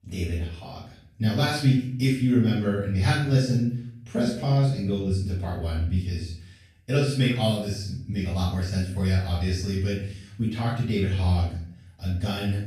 David Hogg. Now, last week, if you remember and if you haven't listened, press pause and go listen to part one because. It'll just make all of this make a lot more sense for you, obviously. But we talked to David Hogg, a gun